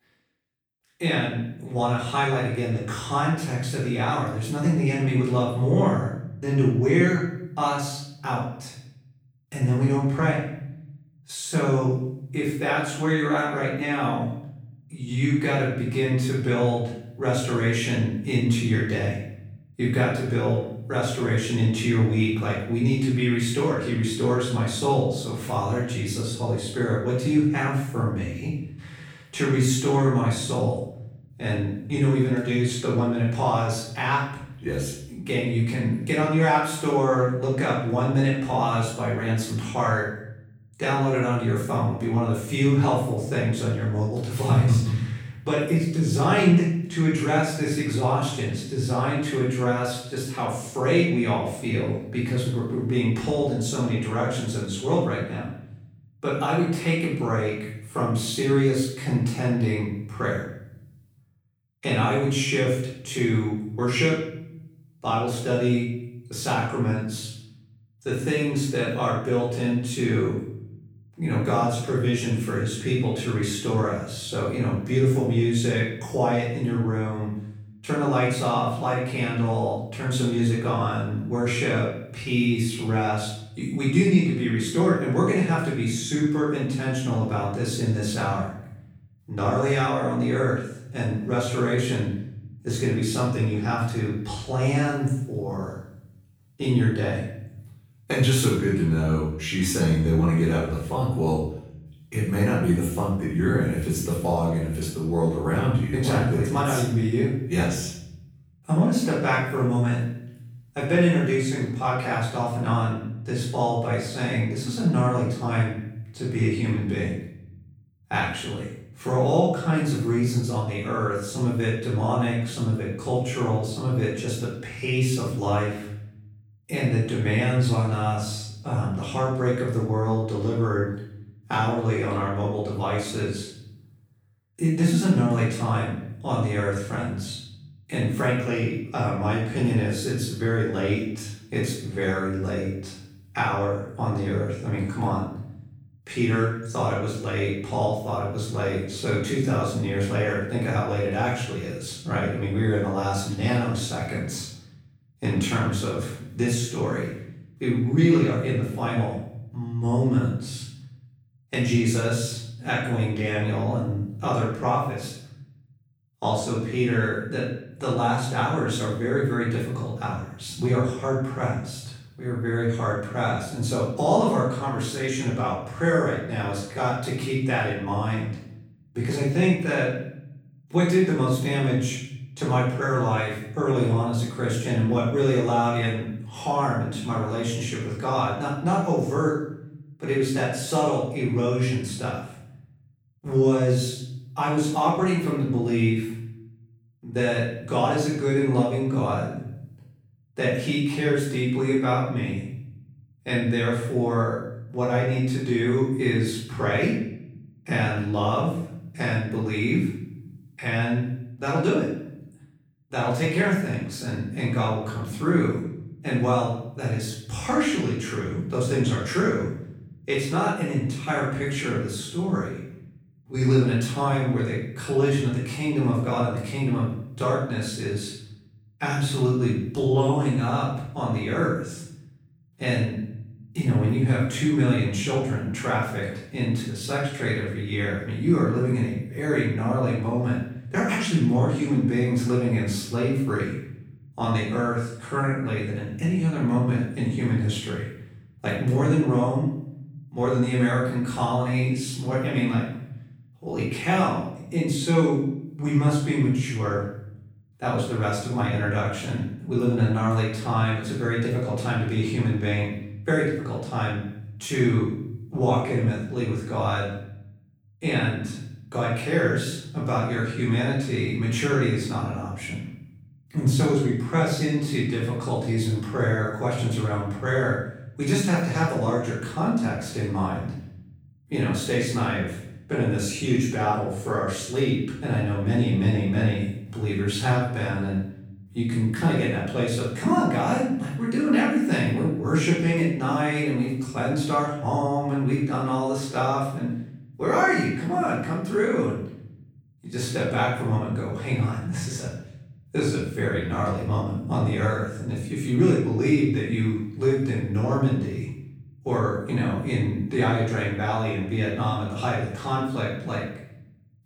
And want to highlight again the context of the hour. There's nothing the enemy would love more than to wear us out. And then we don't pray. So if that's where you're at right now, you've got to begin to build restoration into your day. You've got to build restoration into your week. Like we need to be restored. He restores my soul. So, Father, Jesus, Holy Spirit, what do you have for me to restore my soul? And you know, we've introduced the One Minute Pause app. Yes. Gang, you can get on your app store, look up One Minute Pause by Ransomed Heart, download it onto your phone. It'll be one of the few helpful things on your mobile device. but it's designed to address this exhaustion. It's designed to address just how frayed we all feel because we're, we're being pulled in so many directions in this world right now. But I would take a break from serious contending prayer. And I would shift to worship, Bible study, the sacraments, the things that are built into, you know, God's provision for His people to restore us. So, you know, beautiful music, quiet in your room, turn the lights off, light a candle, turn some music on, worship, peace, rest. We do need to be restored, and we're going to have to be super intentional about this in this hour, gnarly hour on the earth and restoration is going to be something you have to plan for in your day. and just so good to know she's saying they want to get out of the funk well it may not be the funk that you're in if it's the fog and if it's the world around you exactly. like it might not even be you yes i want to step back for a moment i've been introducing the podcast off and on this fall by saying this is a gnarly time to be a human being actually for all kinds of reasons on the earth some of it demonic some of it cultural some of it just the pace of life and the demands on us um, the heartbreak of the world delivered hourly on our mobile devices it, this is a gnarly time on the earth friends and frankly uh, my opinion is it's very late it's very late hour on the earth i mean come on Peter thought it was late. Paul thought it was late. So, 2,000 years later, think of how late it actually is, right? I mean, we we're in the last nanoseconds in terms of this story. We really are in the final moments. And Jesus, echoing Daniel and other prophets, also Peter, that the last hours are very, very difficult hours. We are hard pressed. We were very hard pressed. And so, all of our conversation about prayer right now has got to keep that in mind. Because I think that what did the most damage to my prayer life early on as a Christian and what really allowed in harm into my relationship with God, not, not overt, but it was that subtle erosion stuff, was I was operating from the belief that God is a good and loving God that he cares deeply about me and therefore what i need to do is pray and love and believe and that'll do it that'll take care of things and and god will come through and while that is partially true those things are true it's not an entire picture of the story we live in a time where the collision of the kingdom of god and the kingdom of darkness is Absolutely blowing up on the earth. And, you know, when you have two million children trafficked into the sex trade every year, I mean, you are living in a very gnarly moment. There are actually more human beings living in slavery on the earth currently than in any other moment in human history, like more than Rome, more than the American colonies, more. I mean, like, holy cow. And so we must be mature. That was the rest of my introduction. We live in a gnarly time. It's a very difficult time to be a human being, very difficult time to walk intimately with God. And God cares about your humanity. Maturity is not an option. And so, as we press into difficulties in prayer, questions around prayer, we just have to have the larger context in mind. You know, Stace and I have been in this huge battle for our sleep, and I know many, many, many believers have been and you can kind of get in that place of, come on, God, like we're doing everything. We're worshiping at night and we've cleansed our home and we've done all the stuff. And where are you? Come on, come through. And you just step back for a moment and go, hang on, this is a this is a very gnarly moment on the earth. And if if you really believed that you lived in Normandy or, you know, in the Ayodrang Valley in Vietnam at the height of the conflict, like